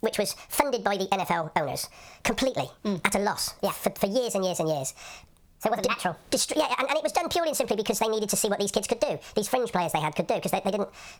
which was funded by the NFL owners completely, mm. at a loss. Yeah, for for years and years and years. So it wasn't Di- natural. Dist- yeah, and, and it was done purely and simply because they needed to see what these kids could do, these fringe players they had could do, because they, they, didn't,